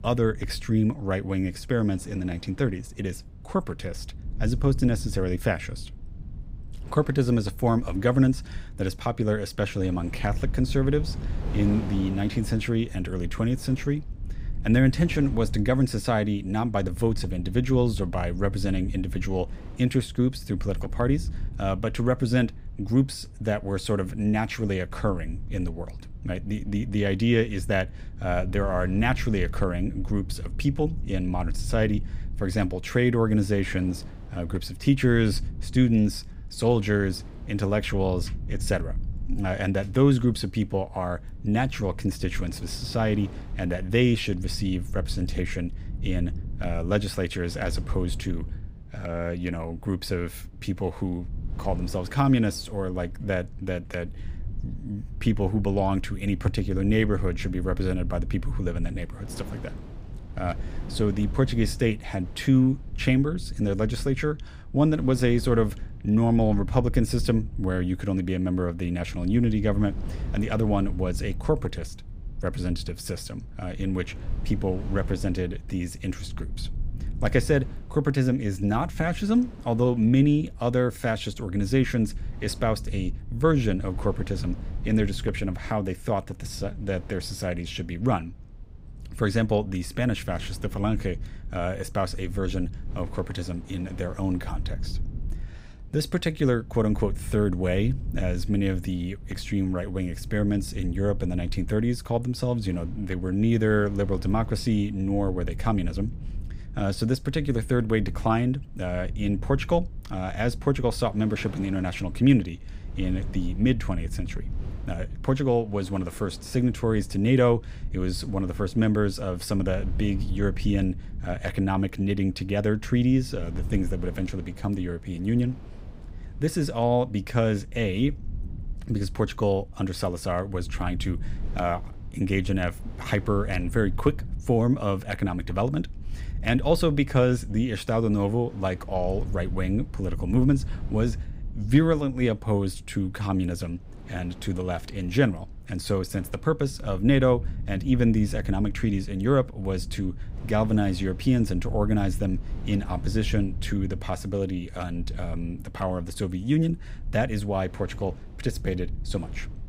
other extreme right wing experiments in the 1930s. It is corporatist. As opposed to necessarily fascist. Corporatism is a form of governance that is popular, especially among Catholic conservatives in the 19th century and early 20th century. And their intention was to govern society not by the votes of individuals or by representing individual interest groups through political parties, uh, but to represent groups that were sort of naturally occurring in the world. Right? The, the, the idea is that uh, there are naturally occurring groups of people in modern society, for example, trade organizations. Uh, groups of teachers students soldiers intellectuals etc uh, and that those groups of people are natural constituents of society and that they should receive representation in uh, legislatures as opposed to uh, you know groups of people who call themselves communists or like that that that people who belong to any particular neighborhood should be represented by the people who live in that neighborhood stuff like that uh, so, the Portuguese state had two chambers in their legislature one that was a sort of normal Republican system where you could only be a member of the national unity government, and the other one was a corporatist representative system uh, in which people represented these interest groups. Like I said, corporatism is not fascism, although many other fascist organizations espoused a version of corporatism in their description of how they thought that, the, that their societies should be run. For example, the Spanish fascists, the Falange, uh, espouse a version of corporatism in their own context. This particular "quote-unquote" third way, as many of the extreme right-wing experiments in Europe in the 1930s called themselves, you know, they were neither liberal democracy nor were they communism. Uh, so this particular third way declined uh, in Portugal uh, as Portugal sought membership in the international community in the mid 20th century. Uh, Portugal was one of the first signatories to NATO. It was one of the first members of some of the big European uh, economic knitting together treaties, uh, the things that would eventually become the European Union. This is all because, A, because Portugal under Salazar was trying to uh, engage in a hyper and very quick form of economic development. And also because the Estado de Novo, like all right wing political movements, was virulently opposed to communism. And to the left in general. And so, since the purpose of NATO and even these economic treaties in Europe was to galvanize Europeans and to organize them in opposition to the possibility and um, the power of the Soviet Union, that is why Portugal participated so much.